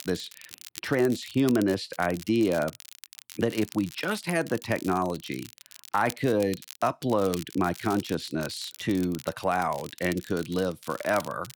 this transhumanist idea that if we just had the technology, I could upload my consciousness to the cloud and could live forever.